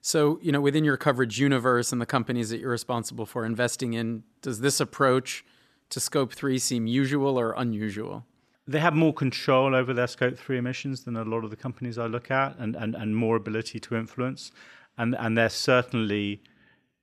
So, you know, within your coverage universe and the companies that you're responsible for investing in, does this approach to scope three seem usual or unusual? they have more control over their scope 3 emissions than a lot of the companies i look at and, and, and more ability to influence. and and they're certainly,